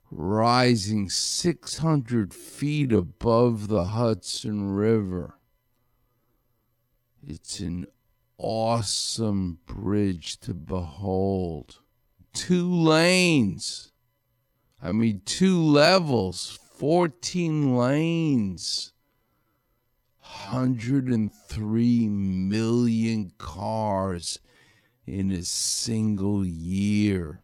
rising 600 feet above the Hudson River. It's an awesome bridge to behold. Two lanes. I mean, two levels, 14 lanes. 103 million cars in a single year.